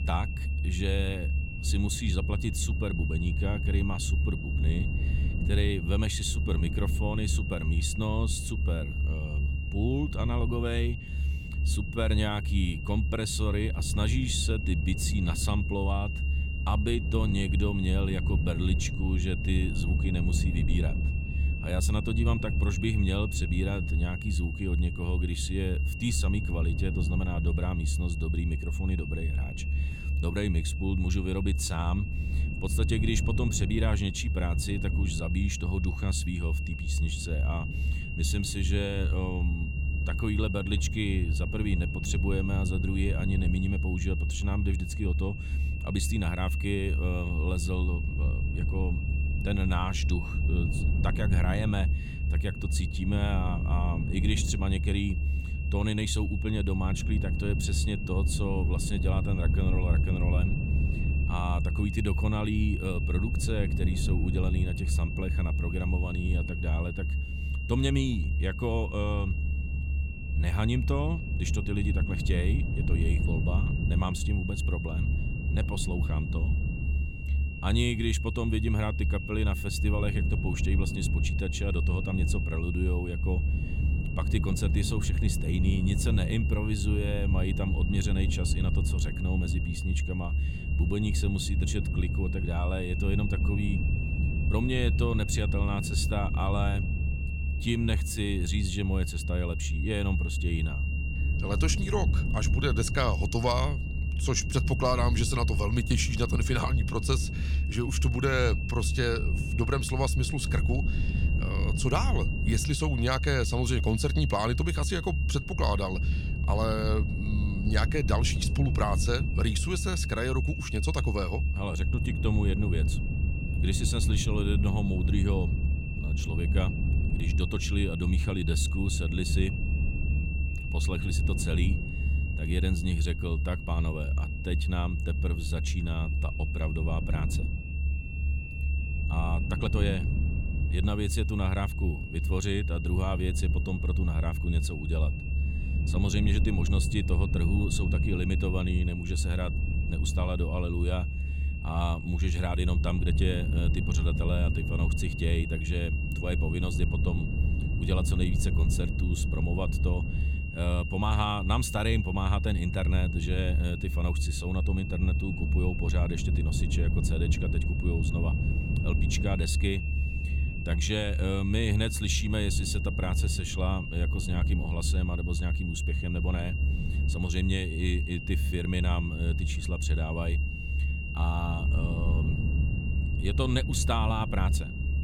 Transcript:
tak, že si musíš zaplatit super bubeníka, který má super bubny, který vemeš si super mikrofony, super místnost, super uh, pult analogový, super nějaký kompresory a snažíš se ty bycí nasamplovat, aby to někdo měl jako berličku, že ty zvuky nemusí vybírat. A já se na to dívám tak, proč bych měl přebírat nějaký zvuky od někoho, když si je v té samé kvalitě, to znamená dobrá místnost, dobrý mikrofony, dobrý hráč. Dobrý mixpult můžu vyrobit sám. V podstatě, když potom přebíráš něčí práci, tak už zabíjíš toho ducha svého v té písničce. A myslím si, že um, takovýhle berličky za prvý nepotřebujeme a za druhý ani nemíníme používat, protože nám jde vždycky o to, aby z té nahrávky uh, lezel uh, jako ten náš duch. Uh, tak, jak hrajeme, tak, jak to cítíme. A, a i když třeba některý tóny nejsou úplně domáčklí, tak to je přesně to, co vlastně dělá ten rock'n'roll rock'n'rollem. A takový ty dokonalý e, produkce, které jsou udělané na těch samplech a naprogramovaný a tak dále, tak to mě míjí. Jako e, nehaním to, když to ty lidi takhle chtějí, je to jejich volba, nemám s tím vůbec problém, neposlouchám to. Ani když potom vidím hrát ty kapely na festivalech, jak to pouštějí vlastně z počítače a do toho tam něco preludujou, jako pak ty koncerty jsou všechny stejný, nic se neimprovizuje, mají tam odměřený čas i na to, co řeknou mezi písničkama, bubeník se musí držet kliku a tak dále. Je to jenom takový, pro mě je to nepřijatelná cesta, ale tím nechci říct, že moje cesta je lepší, je jenom prostě jiná letošní rok, až bude deska hotová, což předpokládám, že se na to velmi těšíš, na ten finální proces, že už to bude prostě v dobrém slova smyslu z krku. Co dál? Jestli jsou nějaké samozřejmě koncertní plány, to bych asi jako předpokládal, ale nějaké další spolupráce, rýsuje se z kraje roku už něco takového? Hele, řeknu ti k tomu jednu věc. Když si jsem slyšel jednoho moudrýho člověka, když dotočili a domíchali desku, sedli si, poslechli si to celý, tak jeden z nich řekl, tak pánové, a teď nám teprv začíná ta opravdová práce. A takhle to je. Jedna věc je tu nahrávku vytvořit a druhá věc je potom pro tu nahrávku něco udělat. Samozřejmě, že ty možnosti toho trhu jsou taky limitovaný, nemůže se hrát neustále do aleluja a můžeš hrát jenom tam, kde tě ty pořadatelé a ty fanoušci chtějí, takže tvoje povinnost je potom udělat co nejvíce koncertů, zpromovat to, Pomáhá, nám starým pomáhá ten internet, že ty fanoušci jsou na tom internetu, kupují pořád ještě ty nosiče jako CDčka, teď kupují znova LPčka, desky. Takže my hned slyšíme, jestli se ta práce sešla jako s nějakým ohlasem nebo s nějakým úspěchem, nebo ne. Samozřejmě i, i ty firmy nám ty čísla předávají. A um, je to neustálá práce.